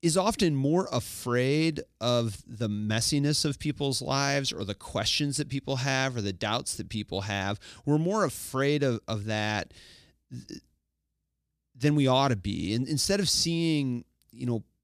is often more afraid of the messiness of people's lives or the questions that people have or the doubts that people have we're more afraid of, of that than we ought to be and instead of seeing you know